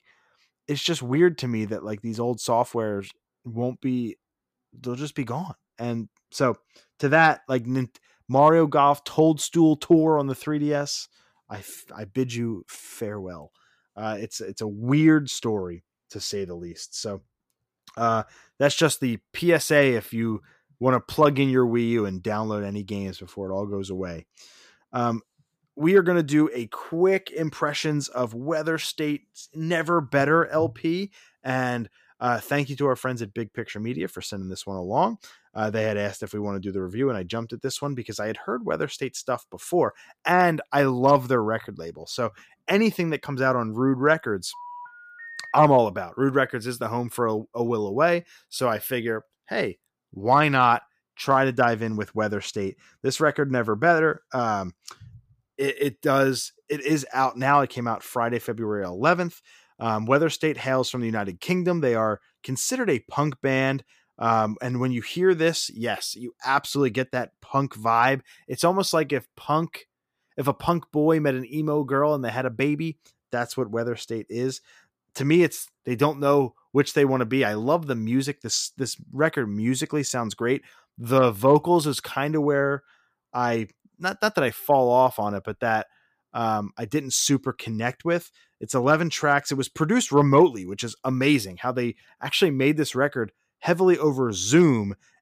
it's just weird to me that like these old softwares won't be, they'll just be gone. And so to that, like Mario golf told stool tour on the three DS, I, f- I bid you farewell. Uh, it's, it's a weird story to say the least. So, uh, that's just the PSA. If you, Want to plug in your Wii U and download any games before it all goes away? Um, we are going to do a quick impressions of Weather State's Never Better LP. And uh, thank you to our friends at Big Picture Media for sending this one along. Uh, they had asked if we want to do the review, and I jumped at this one because I had heard Weather State stuff before, and I love their record label. So anything that comes out on Rude Records, I'm all about. Rude Records is the home for A, a Will Away. So I figure, hey, why not try to dive in with weather state this record never better um it, it does it is out now it came out friday february 11th um weather state hails from the united kingdom they are considered a punk band um and when you hear this yes you absolutely get that punk vibe it's almost like if punk if a punk boy met an emo girl and they had a baby that's what weather state is to me, it's they don't know which they want to be. I love the music. This this record musically sounds great. The vocals is kind of where I not not that I fall off on it, but that um, I didn't super connect with. It's eleven tracks. It was produced remotely, which is amazing. How they actually made this record heavily over Zoom,